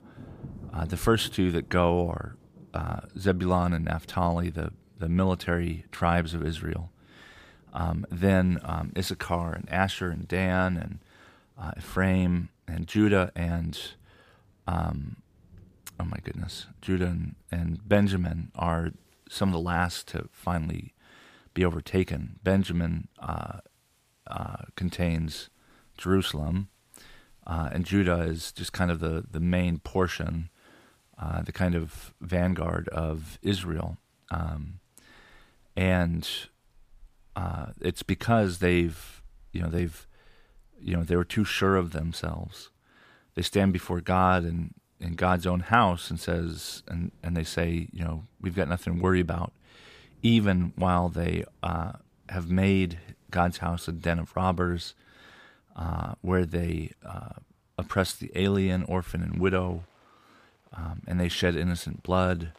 Uh, the first two that go are uh, Zebulon and Naphtali, the, the military tribes of Israel. Um, then um, Issachar and Asher and Dan and uh, Ephraim and Judah and, um, oh my goodness, Judah and, and Benjamin are some of the last to finally be overtaken. Benjamin uh, uh, contains Jerusalem uh, and Judah is just kind of the, the main portion. Uh, the kind of vanguard of Israel, um, and uh, it's because they've, you know, they've, you know, they were too sure of themselves. They stand before God in in God's own house and says, and and they say, you know, we've got nothing to worry about, even while they uh, have made God's house a den of robbers, uh, where they uh, oppress the alien, orphan, and widow. Um, and they shed innocent blood,